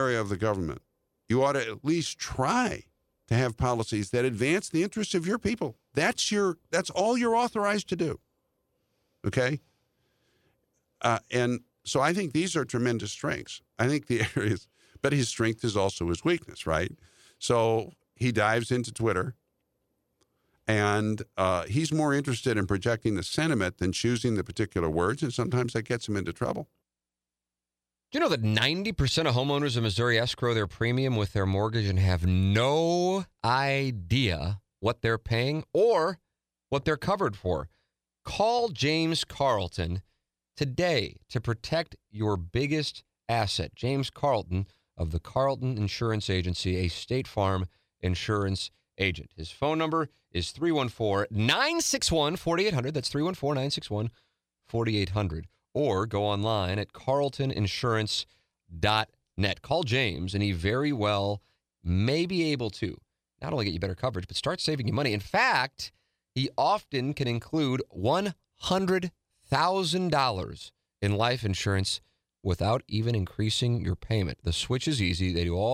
of the government, you ought to at least try to have policies that advance the interests of your people. That's, your, that's all you're authorized to do. Okay? Uh, and so I think these are tremendous strengths. I think the areas, but his strength is also his weakness, right? So he dives into Twitter and uh, he's more interested in projecting the sentiment than choosing the particular words and sometimes that gets him into trouble do you know that 90% of homeowners in missouri escrow their premium with their mortgage and have no idea what they're paying or what they're covered for call james carlton today to protect your biggest asset james carlton of the carlton insurance agency a state farm insurance agent his phone number is 314-961-4800 that's 314-961-4800 or go online at carltoninsurance.net call james and he very well may be able to not only get you better coverage but start saving you money in fact he often can include 100000 dollars in life insurance without even increasing your payment the switch is easy they do